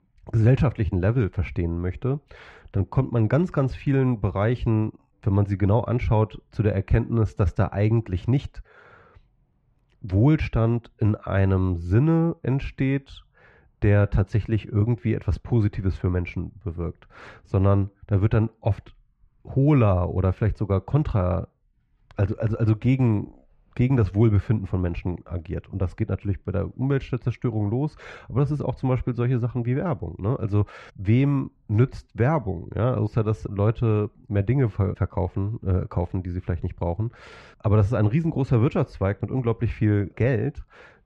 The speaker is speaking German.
Gesellschaftlichen Level verstehen möchte, dann kommt man ganz, ganz vielen Bereichen, wenn man sie genau anschaut, zu der Erkenntnis, dass da eigentlich nicht Wohlstand in einem Sinne entsteht, der tatsächlich irgendwie etwas Positives für Menschen bewirkt, sondern da wird dann oft hohler oder vielleicht sogar kontra, also, also, also gegen gegen das Wohlbefinden von Menschen agiert. Und das geht natürlich bei der Umweltzerstörung los. Aber das ist auch zum Beispiel solche Sachen wie Werbung. Ne? Also, wem nützt Werbung? Ja? Also, es ist ja, dass Leute mehr Dinge verkaufen, äh, kaufen, die sie vielleicht nicht brauchen. Aber das ist ein riesengroßer Wirtschaftszweig mit unglaublich viel Geld,